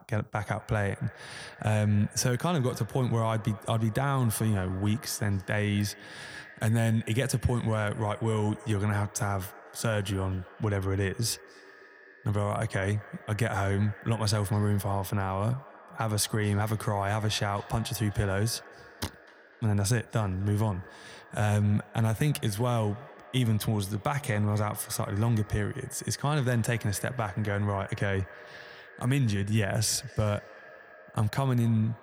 get back out playing. Um, so it kind of got to a point where I'd be, I'd be down for you know weeks, then days, and then it gets to a point where right, well, you're going to have to have surgery on whatever it is. And I'll be like, right, okay, I get home, lock myself in my room for half an hour, have a scream, have a cry, have a shout, punch through pillows. And then that's it, done, move on. Um, and I think, as well, even towards the back end, when I was out for slightly longer periods, it's kind of then taking a step back and going, right, okay, I'm injured, yes, but I'm coming in